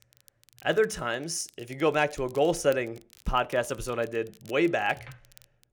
Other times, if you go back to a goal setting podcast episode I did way back,